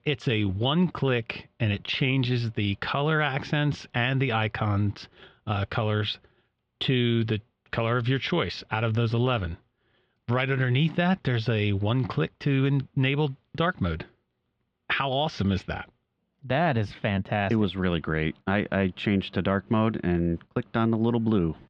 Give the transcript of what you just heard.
it's a one click and it changes the color accents and the icons uh, colors to the color of your choice out of those 11 right underneath that there's a one click to enable dark mode how awesome is that that is fantastic it was really great I, I changed to dark mode and clicked on the little blue